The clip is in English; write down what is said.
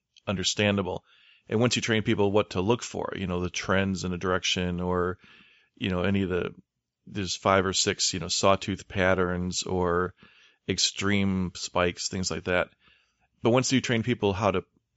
understandable. And once you train people what to look for, you know, the trends in a direction or, you know, any of the, there's five or six, you know, sawtooth patterns or extreme spikes, things like that. But once you train people how to